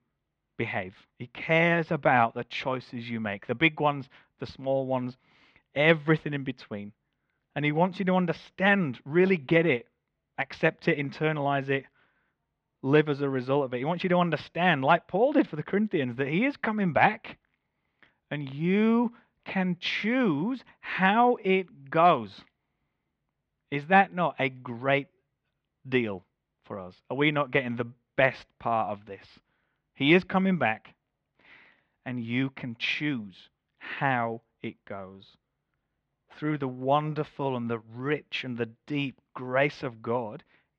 behave. He cares about the choices you make, the big ones, the small ones, everything in between. And He wants you to understand, really get it, accept it, internalize it, live as a result of it. He wants you to understand, like Paul did for the Corinthians, that He is coming back and you can choose how it goes is that not a great deal for us are we not getting the best part of this he is coming back and you can choose how it goes through the wonderful and the rich and the deep grace of god